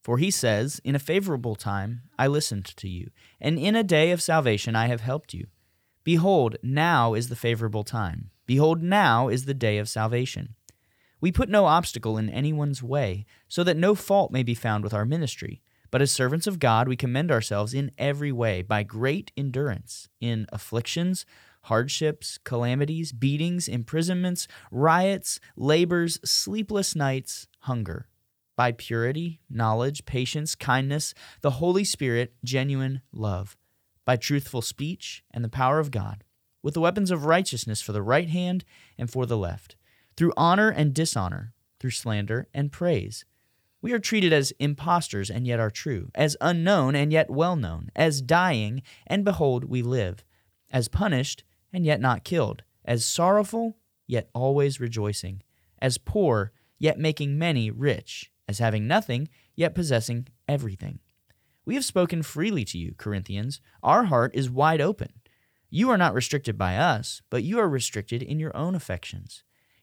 For he says, In a favorable time I listened to you, and in a day of salvation I have helped you. Behold, now is the favorable time. Behold, now is the day of salvation. We put no obstacle in anyone's way, so that no fault may be found with our ministry. But as servants of God we commend ourselves in every way, by great endurance, in afflictions, hardships, calamities, beatings, imprisonments, riots, labors, sleepless nights, hunger, by purity, knowledge, patience, kindness, the holy spirit, genuine love, by truthful speech and the power of god, with the weapons of righteousness for the right hand and for the left, through honor and dishonor, through slander and praise. We are treated as impostors and yet are true, as unknown and yet well known, as dying and behold we live, as punished and yet not killed, as sorrowful, yet always rejoicing, as poor, yet making many rich, as having nothing, yet possessing everything. We have spoken freely to you, Corinthians, our heart is wide open. You are not restricted by us, but you are restricted in your own affections.